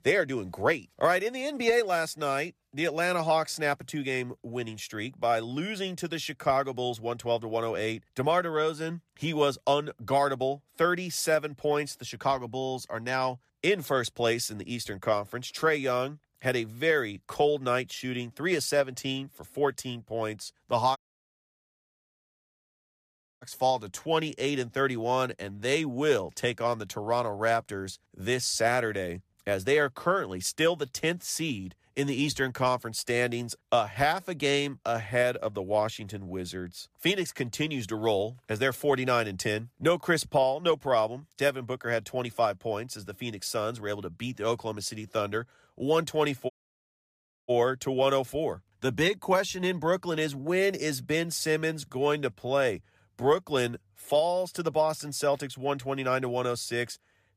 They are doing great. All right, in the NBA last night, the Atlanta Hawks snap a two-game winning streak by losing to the Chicago Bulls, one twelve to one hundred eight. Demar Derozan he was unguardable, thirty seven points. The Chicago Bulls are now in first place in the Eastern Conference. Trey Young had a very cold night shooting 3 of 17 for 14 points. The Hawks fall to 28 and 31 and they will take on the Toronto Raptors this Saturday as they are currently still the 10th seed in the Eastern Conference standings, a half a game ahead of the Washington Wizards. Phoenix continues to roll as they're 49 and 10. No Chris Paul, no problem. Devin Booker had 25 points as the Phoenix Suns were able to beat the Oklahoma City Thunder 124 to 104. The big question in Brooklyn is when is Ben Simmons going to play. Brooklyn falls to the Boston Celtics 129 to 106.